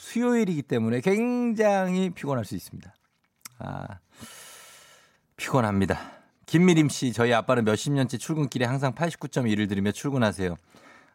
수요일이기 때문에 굉장히 피곤할 수 있습니다. 아, 피곤합니다. 김미림 씨, 저희 아빠는 몇십 년째 출근길에 항상 89.1을 들으며 출근하세요.